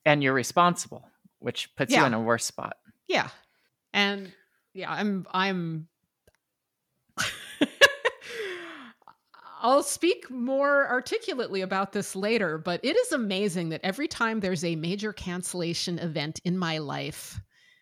And you're responsible, which puts yeah. you in a worse spot. Yeah. And yeah, I'm, I'm, I'll speak more articulately about this later, but it is amazing that every time there's a major cancellation event in my life,